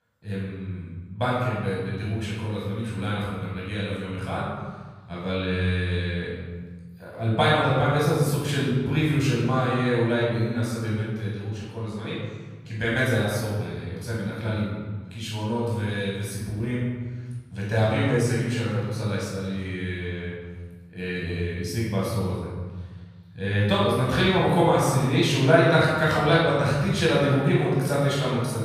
בנקר בדירוג של כל הזמנים, שאולי אנחנו גם נגיע אליו יום אחד, אבל 2000 עד 2010 זה סוג של פריוויו של מה יהיה אולי אם נעשה באמת דירוג של כל הזמנים, כי באמת זה היה עשור יוצא מן הכלל עם כישרונות וסיפורים ותארים והישגים של הכדורסל הישראלי השיג בעשור הזה. Uh, טוב, אז נתחיל עם המקום העשירי, שאולי תח, ככה, אולי בתחתית של הדירוגים עוד קצת, יש לנו